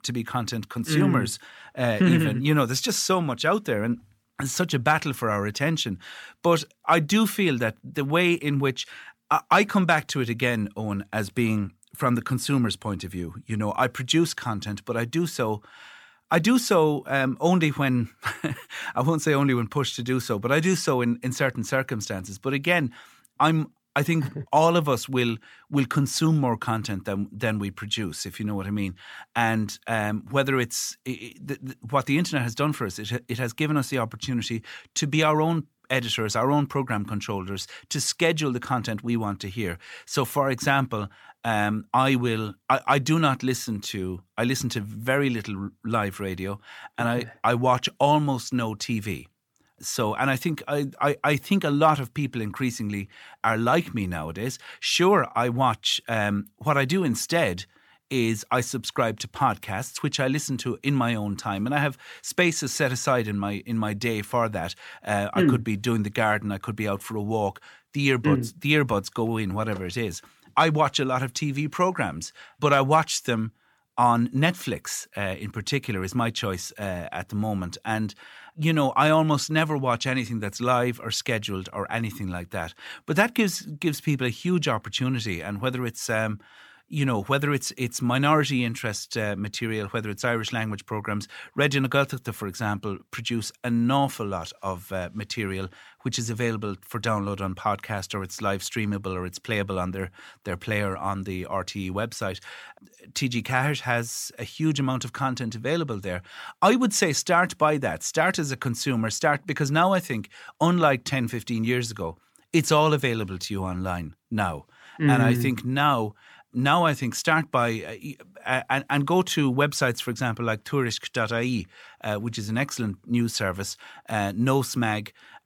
to be content consumers mm. uh, even you know there's just so much out there and it's such a battle for our attention but i do feel that the way in which i, I come back to it again Owen, as being from the consumer's point of view you know i produce content but i do so i do so um, only when i won't say only when pushed to do so but i do so in, in certain circumstances but again i'm I think all of us will, will consume more content than, than we produce, if you know what I mean. And um, whether it's it, it, the, what the internet has done for us, it, it has given us the opportunity to be our own editors, our own program controllers, to schedule the content we want to hear. So, for example, um, I will I, I do not listen to I listen to very little live radio and mm. I, I watch almost no TV so and i think I, I i think a lot of people increasingly are like me nowadays sure i watch um what i do instead is i subscribe to podcasts which i listen to in my own time and i have spaces set aside in my in my day for that uh, mm. i could be doing the garden i could be out for a walk the earbuds mm. the earbuds go in whatever it is i watch a lot of tv programs but i watch them on Netflix uh, in particular is my choice uh, at the moment and you know I almost never watch anything that's live or scheduled or anything like that but that gives gives people a huge opportunity and whether it's um, you know, whether it's it's minority interest uh, material, whether it's irish language programs, regina galtta, for example, produce an awful lot of uh, material which is available for download on podcast or it's live streamable or it's playable on their, their player on the rte website. tg cash has a huge amount of content available there. i would say start by that. start as a consumer. start because now i think, unlike 10, 15 years ago, it's all available to you online now. Mm. and i think now, now i think start by uh, and, and go to websites for example like turis.ie uh, which is an excellent news service uh, no smag